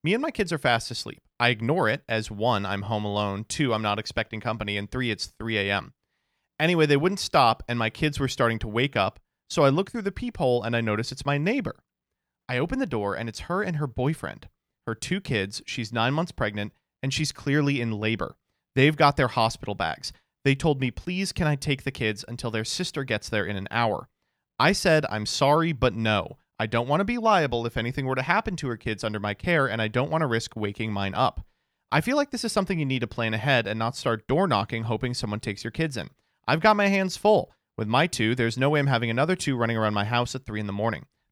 Me and my kids are fast asleep. I ignore it as one, I'm home alone, two, I'm not expecting company, and three, it's 3 a.m. Anyway, they wouldn't stop, and my kids were starting to wake up, so I look through the peephole and I notice it's my neighbor. I open the door and it's her and her boyfriend. Her two kids, she's nine months pregnant, and she's clearly in labor. They've got their hospital bags. They told me, Please can I take the kids until their sister gets there in an hour? I said, I'm sorry, but no. I don't want to be liable if anything were to happen to her kids under my care, and I don't want to risk waking mine up. I feel like this is something you need to plan ahead and not start door knocking hoping someone takes your kids in. I've got my hands full. With my two, there's no way I'm having another two running around my house at 3 in the morning.